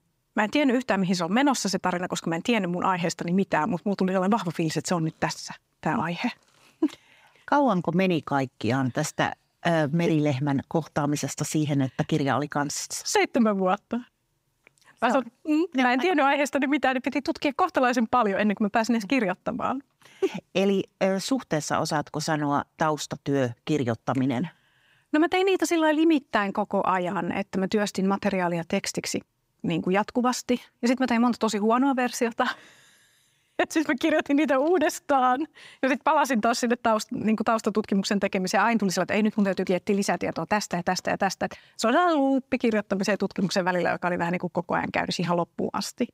mä en tiennyt yhtään, mihin se on menossa se tarina, koska mä en tiennyt mun aiheestani mitään, mutta mulla tuli jollain vahva fiilis, että se on nyt tässä tämä aihe. Kauanko meni kaikkiaan tästä ö, merilehmän kohtaamisesta siihen, että kirja oli kans... Seitsemän vuotta. Mä, sanon, mm, no, mä en tiennyt aiko... aiheestani mitään, niin piti tutkia kohtalaisen paljon ennen kuin mä pääsin edes kirjoittamaan. Eli äh, suhteessa osaatko sanoa taustatyö, kirjoittaminen? No mä tein niitä sillä limittäin koko ajan, että mä työstin materiaalia tekstiksi niin kuin jatkuvasti. Ja sitten mä tein monta tosi huonoa versiota. Että sitten mä kirjoitin niitä uudestaan. Ja sitten palasin taas sinne taust, niin kuin taustatutkimuksen tekemiseen. Ja aina sillä, että ei nyt mun täytyy tietää lisätietoa tästä ja tästä ja tästä. Et se on luuppi kirjoittamisen ja tutkimuksen välillä, joka oli vähän niin kuin koko ajan käynyt ihan loppuun asti